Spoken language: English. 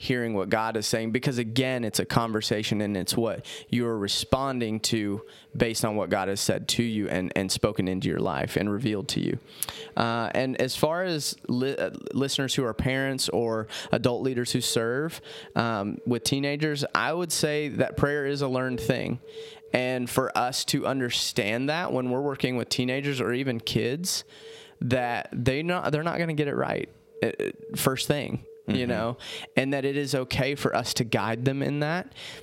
hearing what God is saying. Because again, it's a conversation and it's what you're responding to based on what God has said to you and, and spoken into your life and revealed to you. Uh, and as far as li- listeners who are parents or adult leaders who serve um, with teenagers i would say that prayer is a learned thing and for us to understand that when we're working with teenagers or even kids that they not, they're not going to get it right uh, first thing mm-hmm. you know and that it is okay for us to guide them in that